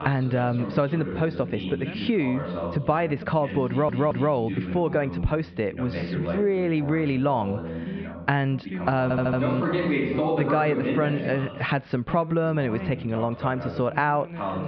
and um, so i was in the post office but the queue to buy this cardboard roll before going to post it was really really long and um, the guy at the front had some problem and it was taking a long time to sort out